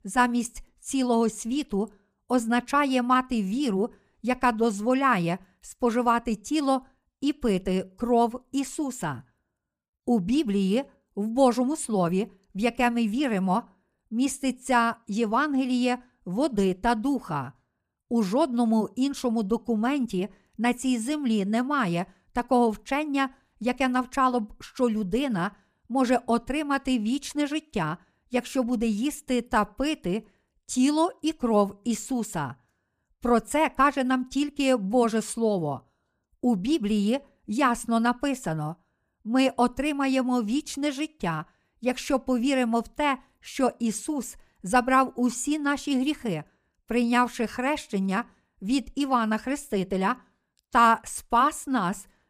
замість цілого світу, означає мати віру. Яка дозволяє споживати тіло і пити кров Ісуса. У Біблії, в Божому Слові, в яке ми віримо, міститься Євангеліє води та духа. У жодному іншому документі на цій землі немає такого вчення, яке навчало б, що людина може отримати вічне життя, якщо буде їсти та пити тіло і кров Ісуса. Про це каже нам тільки Боже Слово. У Біблії ясно написано: ми отримаємо вічне життя, якщо повіримо в те, що Ісус забрав усі наші гріхи, прийнявши хрещення від Івана Хрестителя та спас нас